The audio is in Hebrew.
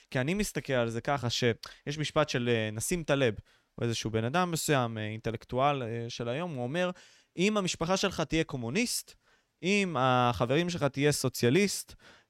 כי אני מסתכל על זה ככה שיש משפט של uh, נשים טלב, או איזשהו בן אדם מסוים, אינטלקטואל אה, של היום, הוא אומר, אם המשפחה שלך תהיה קומוניסט, אם החברים שלך תהיה סוציאליסט,